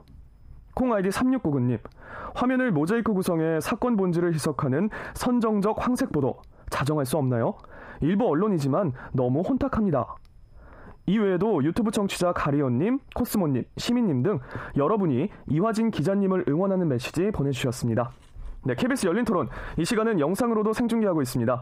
콩 아이디 3699님 화면을 모자이크 구성해 사건 본질을 희석하는 선정적 황색 보도 자정할 수 없나요? 일부 언론이지만 너무 혼탁합니다. 이외에도 유튜브 청취자 가리온님, 코스모님, 시민님 등 여러분이 이화진 기자님을 응원하는 메시지 보내주셨습니다. 네, KBS 열린 토론 이 시간은 영상으로도 생중계하고 있습니다.